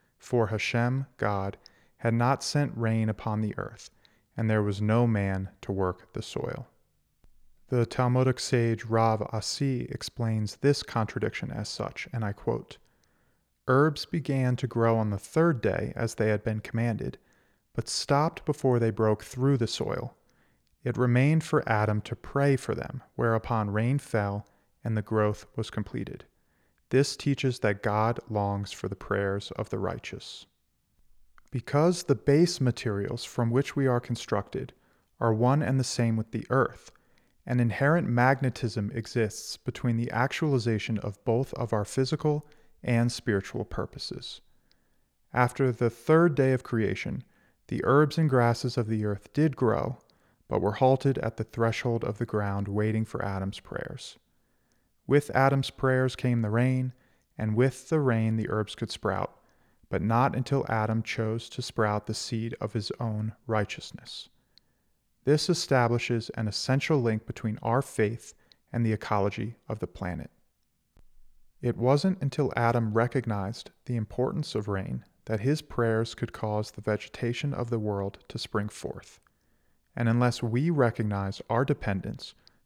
"For Hashem God had not sent rain upon the earth. And there was no man to work the soil. The Talmudic sage Rav Asi explains this contradiction as such, and I quote Herbs began to grow on the third day as they had been commanded, but stopped before they broke through the soil. It remained for Adam to pray for them, whereupon rain fell, and the growth was completed. This teaches that God longs for the prayers of the righteous. Because the base materials from which we are constructed are one and the same with the earth, an inherent magnetism exists between the actualization of both of our physical and spiritual purposes. After the third day of creation, the herbs and grasses of the earth did grow, but were halted at the threshold of the ground, waiting for Adam's prayers. With Adam's prayers came the rain, and with the rain the herbs could sprout. But not until Adam chose to sprout the seed of his own righteousness. This establishes an essential link between our faith and the ecology of the planet. It wasn't until Adam recognized the importance of rain that his prayers could cause the vegetation of the world to spring forth, and unless we recognize our dependence